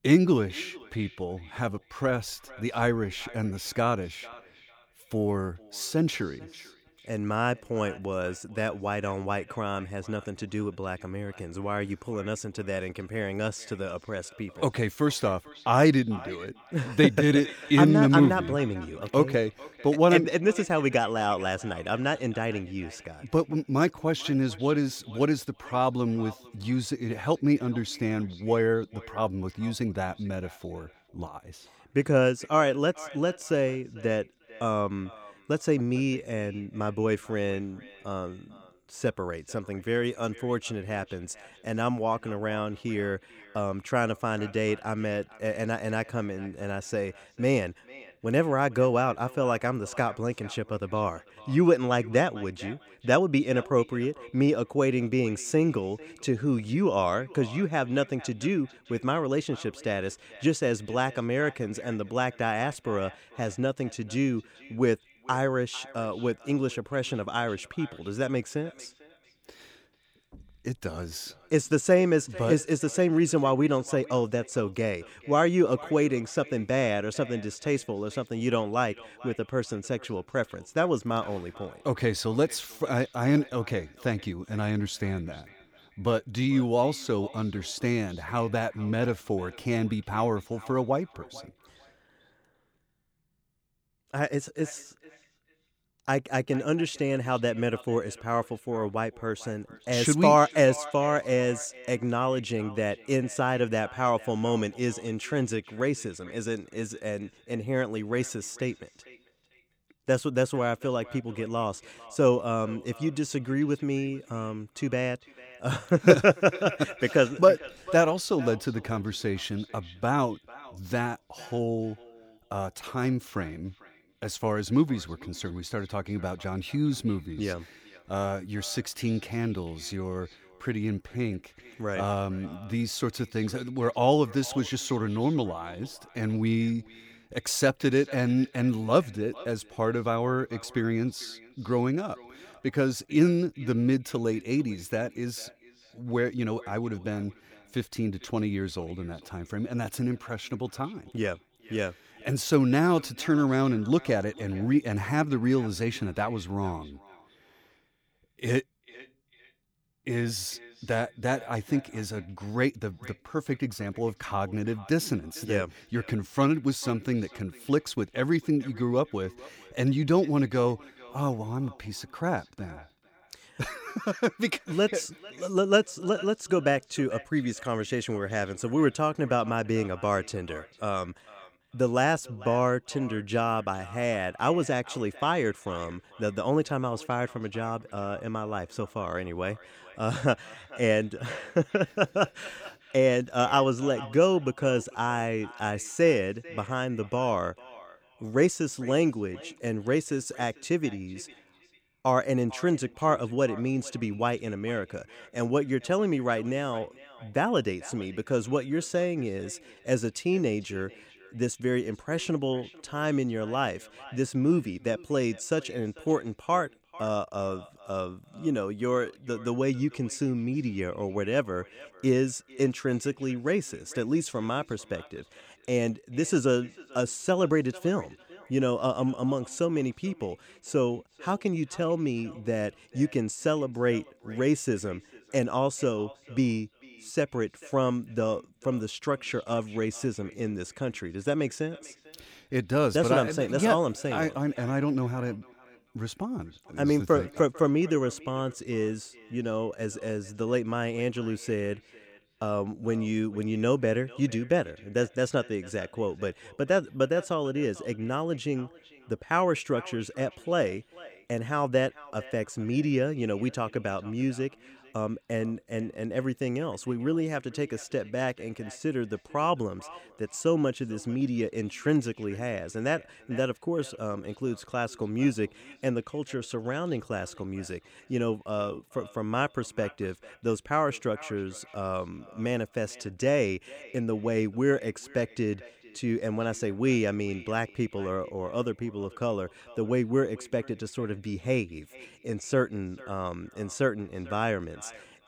english people have oppressed the irish and the scottish for centuries and my point was that white on white crime has nothing to do with black americans why are you pulling us into that and comparing us to the oppressed people okay first off i didn't do it they did it in I'm not, the movie. i'm not blaming you okay, okay but what A- I'm, and, and this is how we got loud last night i'm not indicting you scott but my question is what is what is the problem with using... it help me understand where the problem with using that metaphor lies because all right let's let's say that um Let's say me and my boyfriend um, separate. Something very unfortunate happens, and I'm walking around here um, trying to find a date. I met and I and I come in and I say, "Man, whenever I go out, I feel like I'm the Scott Blankenship of the bar. You wouldn't like that, would you? That would be inappropriate. Me equating being single to who you are, because you have nothing to do with my relationship status. Just as Black Americans and the Black diaspora has nothing to do with." Irish uh, with English oppression of Irish people. Does that make sense? It does. It's the same as. But it's, it's the same reason why we don't say, "Oh, that's so gay." Why are you equating something bad or something distasteful or something you don't like with a person's sexual preference? That was my only point. Okay, so let's. I, I okay. Thank you, and I understand that. But do you also understand how that metaphor can be powerful for a white person? I, it's. It's. I, I can understand how that metaphor is powerful for a white person as, we... far, as far as acknowledging that inside of that powerful moment is intrinsic racism is an, is an inherently racist statement that's, what, that's where i feel like people get lost so um, if you disagree with me um, too bad because... but that also led to the conversation about that whole uh, time frame as far as movies were concerned. We started talking about John Hughes movies, yeah. uh, Your Sixteen Candles, Your Pretty in Pink, right. um, these sorts of things where all of this was just sort of normalized and we accepted it and, and loved it as part of our experience growing up. Because in the mid to late 80s, that is where, you know, I would have been 15 to 20 years old in that time frame. And that's an impressionable time. Yeah. Yeah. And so now to turn around and look at it and re- and have the realization that that was wrong it is that that I think is a great the the perfect example of cognitive dissonance. Yeah. You're confronted with something that conflicts with everything that you grew up with and you don't want to go, "Oh, well I'm a piece of crap then." let's let, let's let, let's go back to a previous conversation we were having. So we were talking about my being a bartender. Um the last bartender job I had, I was actually fired from. The, the only time I was fired from a job uh, in my life, so far, anyway. Uh, and and uh, I was let go because I, I said behind the bar racist language and racist activities are an intrinsic part of what it means to be white in America. And what you're telling me right now validates me because what you're saying is as a teenager, this very impressionable time in your life this movie that played such an important part uh, of of you know your the, the way you consume media or whatever is intrinsically racist at least from my perspective and this is a, a celebrated film you know among so many people so how can you tell me that you can celebrate racism and also be Separate from the from the structure of racism in this country. Does that make sense? It does. That's but what I, I'm saying. That's yeah, all I'm saying. I, I, and I don't know how to respond. I mean, for, for, for me, the response is, you know, as as the late Maya Angelou said, um, "When you when you know better, you do better." That's that's not the exact quote, but, but that but that's all it is. Acknowledging the power structures at play and how that affects media. You know, we talk about music. Um, and, and, and everything else. We really have to take a step back and consider the problems that so much of this media intrinsically has. And that, and that of course, um, includes classical music and the culture surrounding classical music. You know, uh, fr- from my perspective, those power structures um, manifest today in the way we're expected to, and when I say we, I mean black people or, or other people of color, the way we're expected to sort of behave in certain, um, in certain environments.